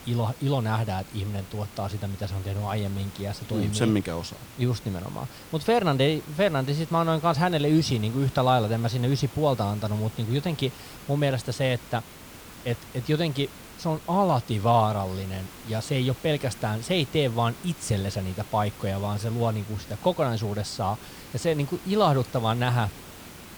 ilo, ilo nähdä, että ihminen tuottaa sitä, mitä se on tehnyt aiemminkin ja se toimii. se, mm, sen, mikä osaa. Just nimenomaan. Mutta Fernandi, sitten siis mä annoin kanssa hänelle ysi niin kuin yhtä lailla, että en mä sinne ysi puolta antanut, mutta niin jotenkin mun mielestä se, että et, et jotenkin se on alati vaarallinen ja se ei ole pelkästään, se ei tee vaan itsellensä niitä paikkoja, vaan se luo niin kuin sitä kokonaisuudessaan ja se on niin ilahduttavaa nähdä,